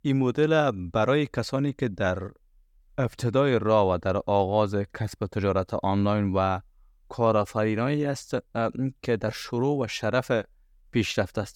این مدل برای کسانی که در ابتدای را و در آغاز کسب تجارت آنلاین و کارفرینایی است که در شروع و شرف پیشرفت